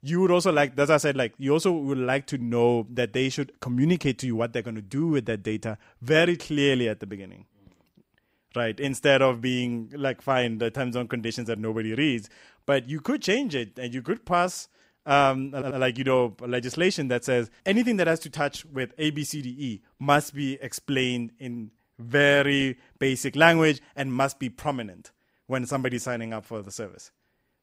you would also like, as I said, like, you also would like to know that they should communicate to you what they're going to do with that data very clearly at the beginning, right? Instead of being, like, fine, the time zone conditions that nobody reads. But you could change it, and you could pass, um, like, you know, legislation that says anything that has to touch with A, B, C, D, E must be explained in very basic language and must be prominent when somebody's signing up for the service